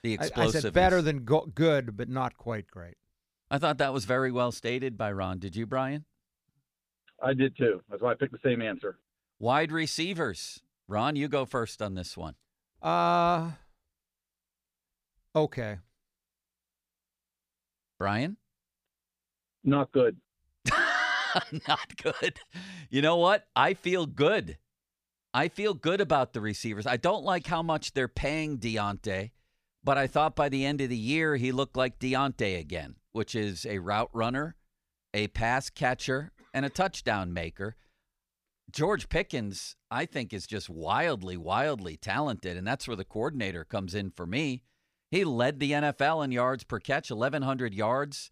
The explosive. better than go- good, but not quite great. I thought that was very well stated by Ron. Did you, Brian? I did too. That's why I picked the same answer. Wide receivers. Ron, you go first on this one. Uh, okay. Brian? Not good. Not good. You know what? I feel good. I feel good about the receivers. I don't like how much they're paying Deontay, but I thought by the end of the year, he looked like Deontay again, which is a route runner, a pass catcher, and a touchdown maker. George Pickens, I think, is just wildly, wildly talented. And that's where the coordinator comes in for me. He led the NFL in yards per catch, 1,100 yards.